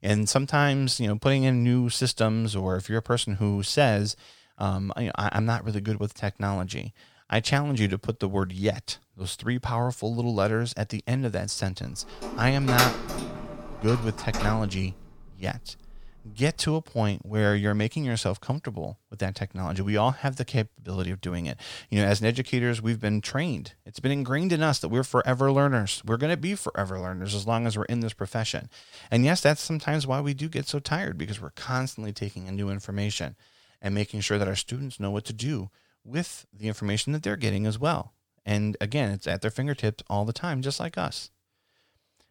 and sometimes you know putting in new systems or if you're a person who says um, I, i'm not really good with technology i challenge you to put the word yet those three powerful little letters at the end of that sentence i am not good with technology yet Get to a point where you're making yourself comfortable with that technology. We all have the capability of doing it. You know, as educators, we've been trained, it's been ingrained in us that we're forever learners. We're going to be forever learners as long as we're in this profession. And yes, that's sometimes why we do get so tired because we're constantly taking in new information and making sure that our students know what to do with the information that they're getting as well. And again, it's at their fingertips all the time, just like us.